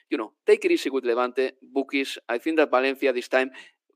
You know, take it easy with Levante, bookies. I think that Valencia this time